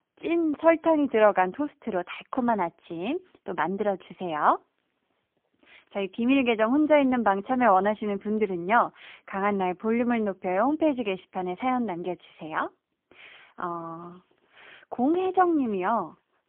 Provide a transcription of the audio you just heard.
찐 설탕이 들어간 토스트로 달콤한 아침 또 만들어 주세요. 저희 비밀계정 혼자 있는 방 참여 원하시는 분들은요, 강한 날 볼륨을 높여 홈페이지 게시판에 사연 남겨 주세요. 어, 공혜정님이요